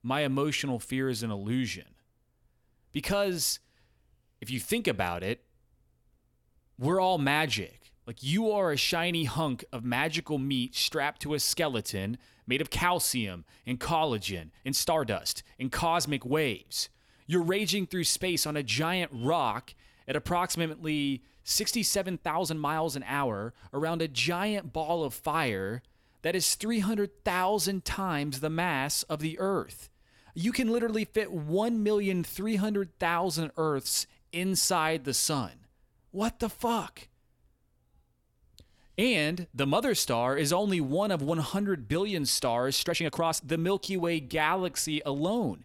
My emotional fear is an illusion. Because if you think about it, we're all magic. Like you are a shiny hunk of magical meat strapped to a skeleton made of calcium and collagen and stardust and cosmic waves. You're raging through space on a giant rock at approximately 67,000 miles an hour around a giant ball of fire that is 300,000 times the mass of the Earth. You can literally fit 1,300,000 Earths inside the sun. What the fuck? And the Mother Star is only one of 100 billion stars stretching across the Milky Way galaxy alone.